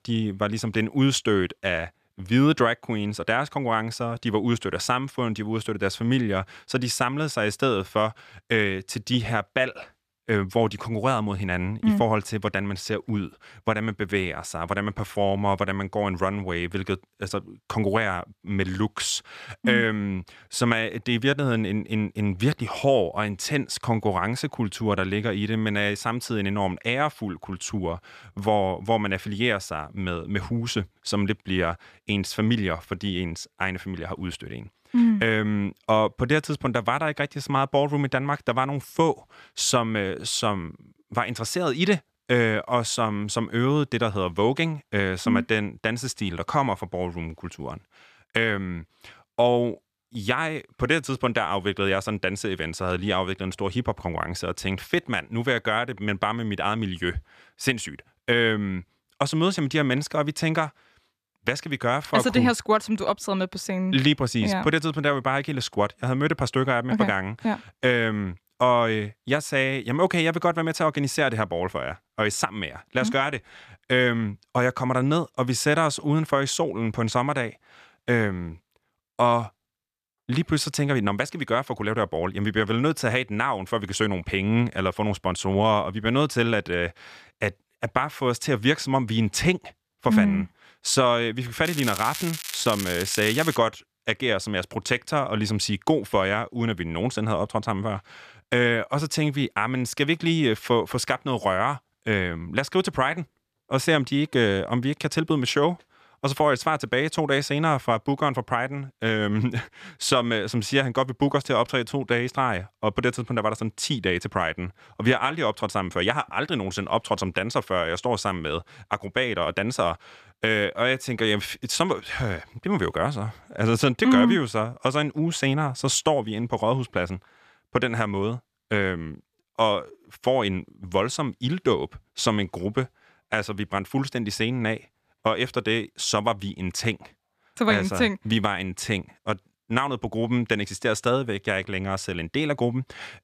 de var ligesom den udstødt af hvide drag queens og deres konkurrencer, de var udstødt af samfundet, de var udstødt af deres familier, så de samlede sig i stedet for øh, til de her bal, Øh, hvor de konkurrerer mod hinanden mm. i forhold til, hvordan man ser ud, hvordan man bevæger sig, hvordan man performer, hvordan man går en runway, hvilket altså, konkurrerer med luks. Mm. Øhm, Så er, det er i virkeligheden en, en, en virkelig hård og intens konkurrencekultur, der ligger i det, men er samtidig en enormt ærefuld kultur, hvor, hvor man affilierer sig med, med huse, som det bliver ens familier, fordi ens egne familier har udstødt en. Mm. Øhm, og på det her tidspunkt, der var der ikke rigtig så meget ballroom i Danmark Der var nogle få, som, øh, som var interesseret i det øh, Og som, som øvede det, der hedder voguing øh, Som mm. er den dansestil, der kommer fra ballroom-kulturen øhm, Og jeg, på det tidspunkt, der afviklede jeg sådan en danse Så havde lige afviklet en stor hiphop-konkurrence Og tænkte, fedt mand, nu vil jeg gøre det, men bare med mit eget miljø Sindssygt øhm, Og så mødes jeg med de her mennesker, og vi tænker hvad skal vi gøre for altså at Altså det kunne... her squat, som du optræder med på scenen? Lige præcis. Ja. På det tidspunkt, der var vi bare ikke helt squat. Jeg havde mødt et par stykker af dem okay. et par gange. Ja. Øhm, og øh, jeg sagde, jamen okay, jeg vil godt være med til at organisere det her ball for jer. Og I er sammen med jer. Lad os mm. gøre det. Øhm, og jeg kommer der ned og vi sætter os udenfor i solen på en sommerdag. Øhm, og lige pludselig så tænker vi, hvad skal vi gøre for at kunne lave det her ball? Jamen vi bliver vel nødt til at have et navn, før vi kan søge nogle penge eller få nogle sponsorer. Og vi bliver nødt til at, øh, at, at, bare få os til at virke, som om vi er en ting for mm. fanden. Så øh, vi fik fat i Lina Raffen, som øh, sagde, jeg vil godt agere som jeres protektor og ligesom sige god for jer, uden at vi nogensinde havde optrådt sammen før. Øh, og så tænkte vi, at skal vi ikke lige få, få skabt noget rør? Øh, lad os skrive til Priden, og se, om, de ikke, øh, om vi ikke kan tilbyde med show. Og så får jeg et svar tilbage to dage senere fra bookeren for Pride'en, øh, som, øh, som siger, at han godt vil booke os til at optræde to dage i streg. Og på det tidspunkt, der var der sådan 10 dage til Priden. Og vi har aldrig optrådt sammen før. Jeg har aldrig nogensinde optrådt som danser før. Jeg står sammen med akrobater og dansere. Øh, og jeg tænker, ja, f- det må vi jo gøre så. Altså, sådan, det mm. gør vi jo så. Og så en uge senere, så står vi inde på Rådhuspladsen på den her måde øh, og får en voldsom ildåb som en gruppe. Altså, vi brændte fuldstændig scenen af. Og efter det, så var vi en ting. Så var vi altså, en ting. Vi var en ting. Og navnet på gruppen, den eksisterer stadigvæk. Jeg er ikke længere selv en del af gruppen.